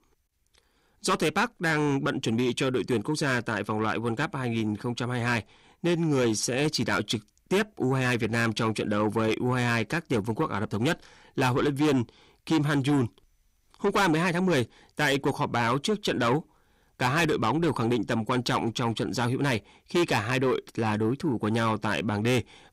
Do thế Park đang bận chuẩn bị cho đội tuyển quốc gia tại vòng loại World Cup 2022 nên người sẽ chỉ đạo trực tiếp U22 Việt Nam trong trận đấu với U22 các tiểu vương quốc Ả Rập thống nhất là huấn luyện viên Kim Han Jun. Hôm qua 12 tháng 10, tại cuộc họp báo trước trận đấu, cả hai đội bóng đều khẳng định tầm quan trọng trong trận giao hữu này khi cả hai đội là đối thủ của nhau tại bảng D